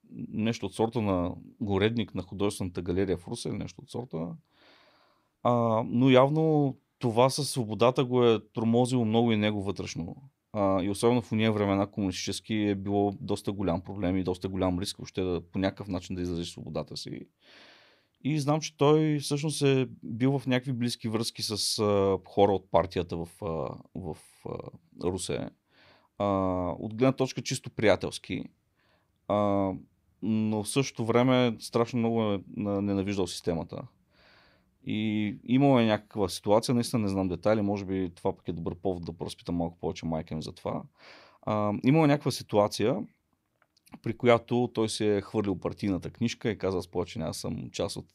нещо от сорта на горедник на художествената галерия в Руса или нещо от сорта. А, но явно това със свободата го е тормозило много и него вътрешно. Uh, и особено в уния времена комунистически е било доста голям проблем и доста голям риск, още да, по някакъв начин да излезе свободата си. И знам, че той всъщност е бил в някакви близки връзки с uh, хора от партията в, uh, в uh, Русе. Uh, от гледна точка чисто приятелски, uh, но в същото време страшно много е ненавиждал системата. И има е някаква ситуация, наистина не знам детайли, може би това пък е добър повод да проспитам малко повече майка ми за това. А, има е някаква ситуация, при която той се е хвърлил партийната книжка и каза, спо, че аз съм част от,